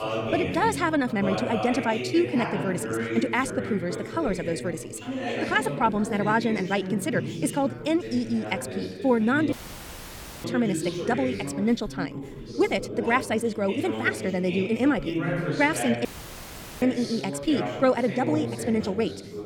but it does have enough memory to identify two connected vertices and to ask the provers the colors of those vertices. The class of problems that Arajan and Wright consider is called NEEXP for non deterministic doubly exponential time. With it, the graph sizes grow even faster than they do in MIP. Graphs in NEEXP grow at a doubly exponential rate.